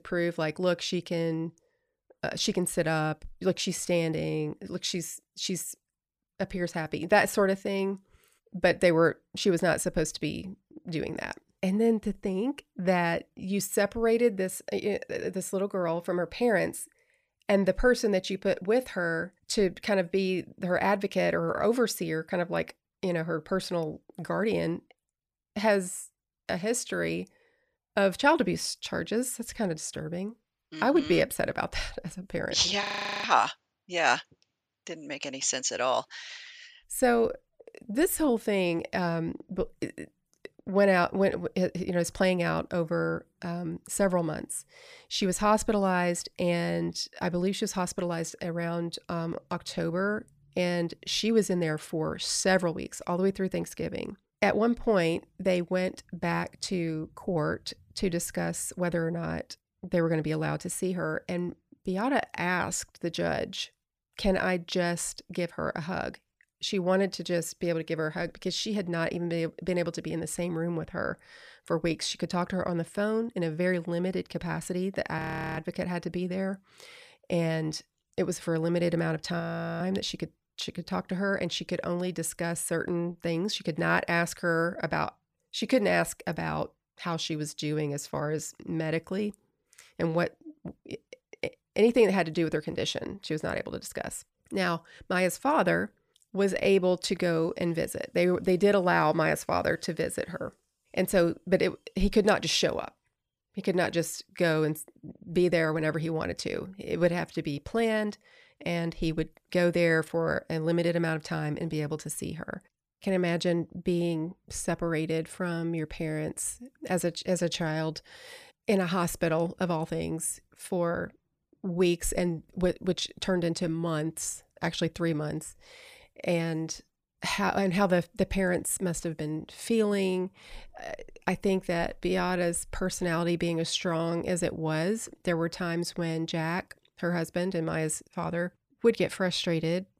prove like look she can uh, she can sit up look she's standing look she's she's appears happy that sort of thing but they were she was not supposed to be doing that and then to think that you separated this uh, uh, this little girl from her parents and the person that you put with her to kind of be her advocate or her overseer, kind of like, you know, her personal guardian, has a history of child abuse charges. That's kind of disturbing. Mm-hmm. I would be upset about that as a parent. Yeah. Yeah. Didn't make any sense at all. So this whole thing, um b- went out went you know it's playing out over um, several months she was hospitalized and i believe she was hospitalized around um, october and she was in there for several weeks all the way through thanksgiving at one point they went back to court to discuss whether or not they were going to be allowed to see her and beata asked the judge can i just give her a hug she wanted to just be able to give her a hug because she had not even be, been able to be in the same room with her for weeks she could talk to her on the phone in a very limited capacity the advocate had to be there and it was for a limited amount of time that she could she could talk to her and she could only discuss certain things she could not ask her about she couldn't ask about how she was doing as far as medically and what anything that had to do with her condition she was not able to discuss now maya's father was able to go and visit. They they did allow Maya's father to visit her, and so, but it, he could not just show up. He could not just go and be there whenever he wanted to. It would have to be planned, and he would go there for a limited amount of time and be able to see her. Can you imagine being separated from your parents as a as a child in a hospital of all things for weeks and w- which turned into months. Actually, three months. And how and how the the parents must have been feeling. I think that Beata's personality, being as strong as it was, there were times when Jack, her husband, and Maya's father, would get frustrated